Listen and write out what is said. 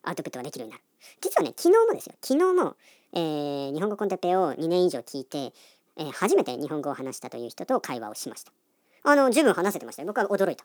アウトプットができるようになる実はね昨日もですよ昨日も、えー、日本語コンテッペを2年以上聞いて、えー、初めて日本語を話したという人と会話をしましたあの十分話せてましたよ僕は驚いた